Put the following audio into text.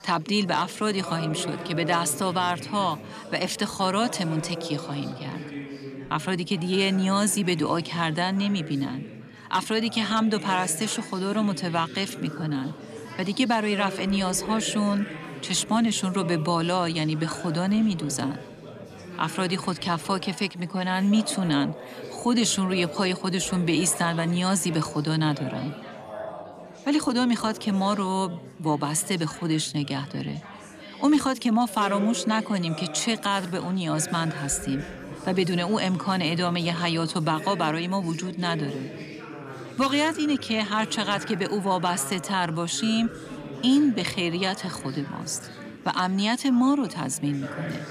تبدیل به افرادی خواهیم شد که به دستاوردها و افتخاراتمون تکیه خواهیم کرد. افرادی که دیگه نیازی به دعا کردن نمی بینن. افرادی که هم دو پرستش خدا رو متوقف می و دیگه برای رفع نیازهاشون چشمانشون رو به بالا یعنی به خدا نمی دوزن. افرادی خودکفا که فکر می کنن خودشون روی پای خودشون بیستن و نیازی به خدا ندارن. ولی خدا میخواد که ما رو وابسته به خودش نگه داره. او میخواد که ما فراموش نکنیم که چقدر به او نیازمند هستیم. و بدون او امکان ادامه ی حیات و بقا برای ما وجود نداره. واقعیت اینه که هر چقدر که به او وابسته تر باشیم، این به خیریت خود ماست و امنیت ما رو تضمین میکنه.